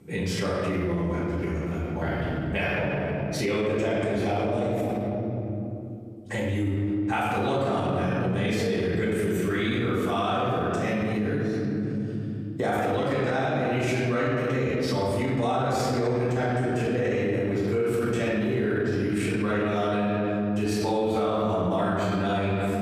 instruct you on what to do at that point. Right. Now, CO detectors have a life and you have to look on them and they say they're good for three or five or 10 years. You have to look at that and you should write the date. So if you bought a CO detector today, that was good for 10 years, you should write on it, dispose of on March 9th, uh,